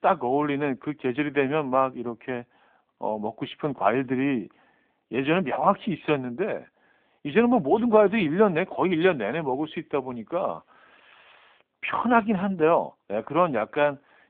어울리는 그 계절이 되면 막 이렇게 어 먹고 싶은 과일들이 예전에 명확히 있었는데 이제는 뭐 모든 과일들이 일년내 거의 1년 내내 먹을 수 있다 보니까 편하긴 한데요. 네, 그런 약간